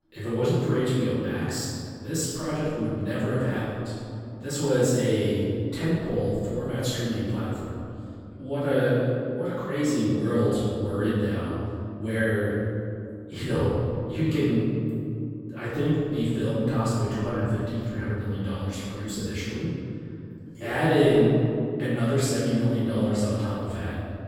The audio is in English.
if it wasn't for HBO Max, this project would never have happened. This was a tentpole for that streaming platform what a what a crazy world we're in now where you know you can I think the film cost about two fifty three hundred million dollars to produce initially. Yeah. add in another seventy million dollars on top of that